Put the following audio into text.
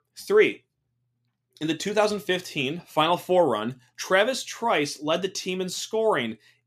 three. In the 2015 Final Four run, Travis Trice led the team in scoring